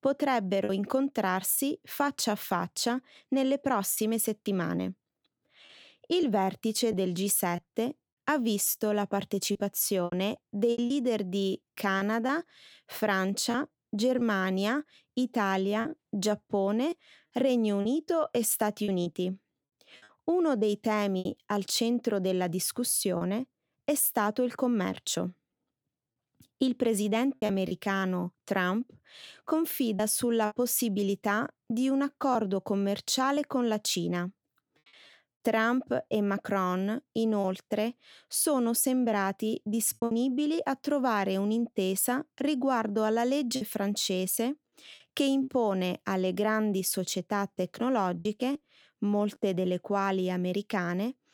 potrebbero incontrarsi faccia a faccia nelle prossime settimane. Il vertice del G7 ha visto la partecipazione dei leader di Canada, Francia, Germania, Italia, Giappone, Regno Unito e Stati Uniti. Uno dei temi al centro della discussione è stato il commercio. Il presidente americano Trump confida sulla possibilità di un accordo commerciale con la Cina. Trump e Macron, inoltre, sono sembrati disponibili a trovare un'intesa riguardo alla legge francese che impone alle grandi società tecnologiche, molte delle quali americane,